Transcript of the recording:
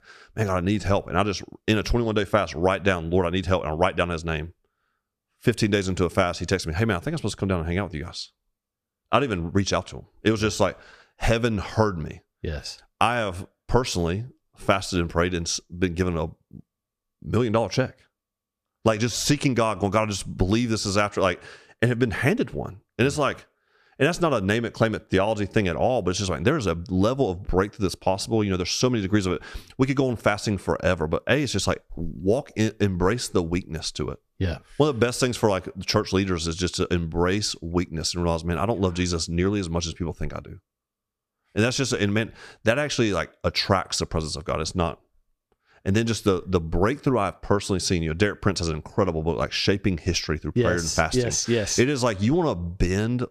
man, God, I need help. And I just in a 21 day fast, write down, Lord, I need help, and I write down his name. 15 days into a fast, he texts me, Hey man, I think I'm supposed to come down and hang out with you guys. I didn't even reach out to him. It was just like, heaven heard me. Yes. I have personally fasted and prayed and been given a million dollar check. Like, just seeking God, going, God, I just believe this is after, like, and have been handed one. And Mm -hmm. it's like, and that's not a name it, claim it theology thing at all, but it's just like there's a level of breakthrough that's possible. You know, there's so many degrees of it. We could go on fasting forever, but A, it's just like walk in, embrace the weakness to it. Yeah. One of the best things for like church leaders is just to embrace weakness and realize, man, I don't love Jesus nearly as much as people think I do. And that's just, and man, that actually like attracts the presence of God. It's not. And then just the the breakthrough I've personally seen, you know, Derek Prince has an incredible book like Shaping History Through yes, Prayer and Fasting. Yes, yes. It is like you want to bend